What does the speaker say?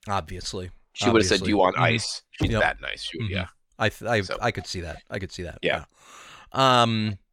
Obviously, she Obviously. would have said, "Do you want ice?" Mm-hmm. She's yep. that nice. She would, mm-hmm. Yeah. I I so. I could see that. I could see that. Yeah. yeah. Um.